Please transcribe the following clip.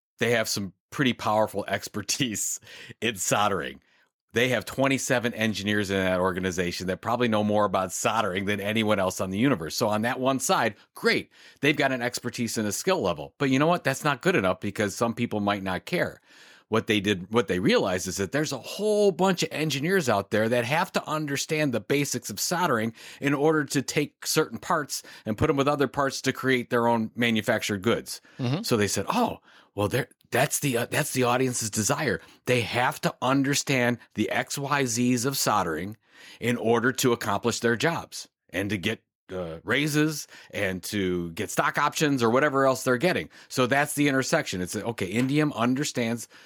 they have some pretty powerful expertise in soldering. They have 27 engineers in that organization that probably know more about soldering than anyone else on the universe. So, on that one side, great, they've got an expertise and a skill level. But you know what? That's not good enough because some people might not care. What they did, what they realized is that there's a whole bunch of engineers out there that have to understand the basics of soldering in order to take certain parts and put them with other parts to create their own manufactured goods. Mm -hmm. So they said, Oh, well, there, that's the, uh, that's the audience's desire. They have to understand the XYZs of soldering in order to accomplish their jobs and to get uh, raises and to get stock options or whatever else they're getting. So that's the intersection. It's okay. Indium understands.